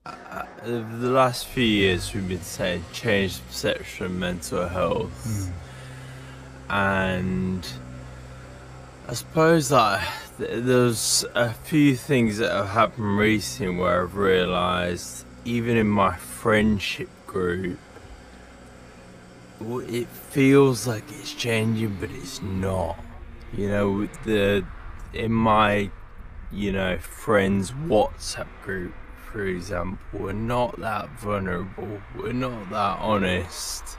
Uh, over the last few years, we've been saying change the perception of mental health mm. and. I suppose like there's a few things that have happened recently where I've realised even in my friendship group, it feels like it's changing, but it's not. You know, with the in my you know friends WhatsApp group, for example, we're not that vulnerable. We're not that honest.